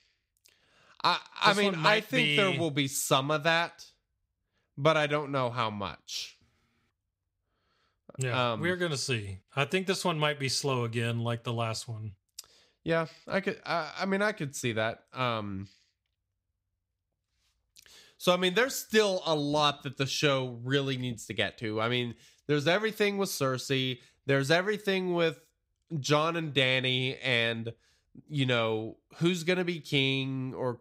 I, I mean, I think be... there will be some of that, but I don't know how much. Yeah, um, we're gonna see. I think this one might be slow again, like the last one. Yeah, I could. I, I mean, I could see that. Um, so, I mean, there's still a lot that the show really needs to get to. I mean, there's everything with Cersei. There's everything with John and Danny, and you know, who's going to be king or